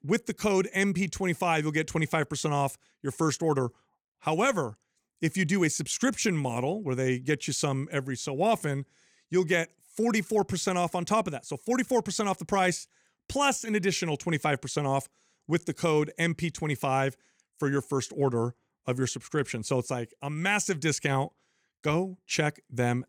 with the code MP25, you'll get 25% off your first order. However, if you do a subscription model where they get you some every so often, you'll get 44% off on top of that. So 44% off the price plus an additional 25% off with the code MP25 for your first order of your subscription. So it's like a massive discount. Go check them